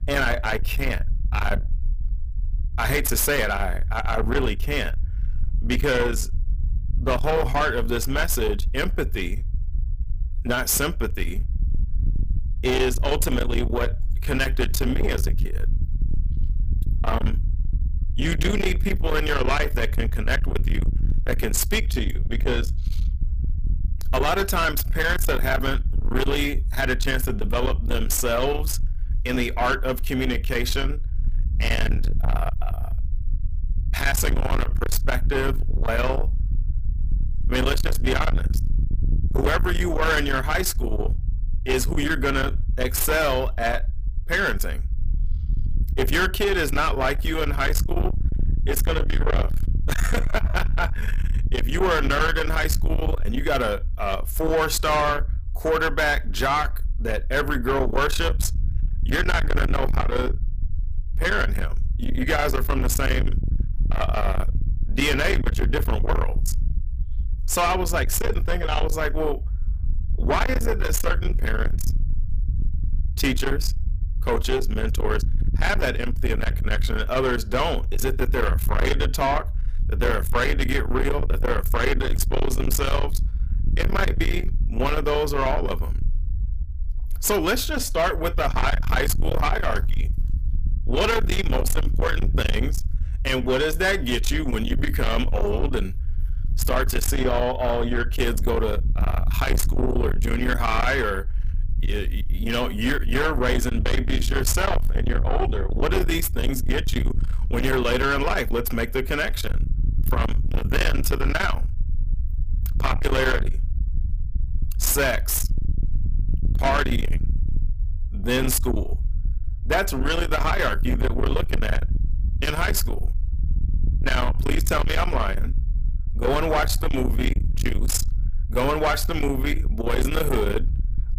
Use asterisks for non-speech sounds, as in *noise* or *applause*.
and I, I can't. I I hate to say it, I I really can't, because the whole heart of this message, empathy, not sympathy, is ultimately what connected to me as a kid. Um, you do need people in your life that can connect with you, that can speak to you, because a lot of times parents that haven't really had a chance to develop themselves in the art of communication and uh, uh, passing on a perspective well. I mean, let's just be honest. Whoever you were in your high school is who you're going to excel at parenting. If your kid is not like you in high school, it's going to be rough. *laughs* if you were a nerd in high school and you got a, a four star quarterback jock that every girl worships, you're not going to know how to parent him. You, you guys are from the same uh, uh, DNA, but you're different worlds. So I was like sitting thinking I was like, well, why is it that certain parents, teachers, coaches, mentors have that empathy and that connection and others don't? Is it that they're afraid to talk? That they're afraid to get real? That they're afraid to expose themselves? It might be one of those or all of them. So let's just start with the high high school hierarchy. What are the most important things and what does that get you when you become old and start to see all, all your kids go to uh, high school or junior high or you, you know you're, you're raising babies yourself and you're older what do these things get you when you're later in life let's make the connection from the then to the now popularity sex partying then school that's really the hierarchy that we're looking at in high school now please tell me i'm lying Go and watch the movie Juice. Go and watch the movie Boys in the Hood.